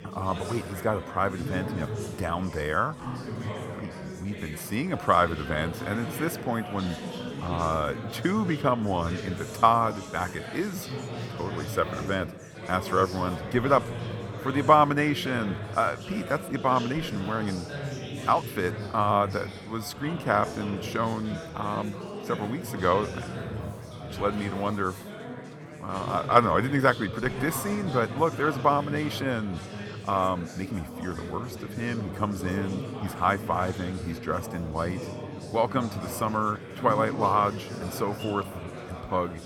uh, but wait he's got a private event you know down there Pete, we've been seeing a private event and it's this point when uh, two become one in the todd back at his totally separate event, asked for everyone to give it up for the abomination. Uh, Pete, that's the abomination wearing an outfit uh, that was screen capped and shown um, several weeks ago, which led me to wonder if, uh, I, I don't know, I didn't exactly predict this scene, but look, there's abomination. Um, making me fear the worst of him. He comes in, he's high-fiving, he's dressed in white. Welcome to the summer, Twilight Lodge, and so forth. And Pug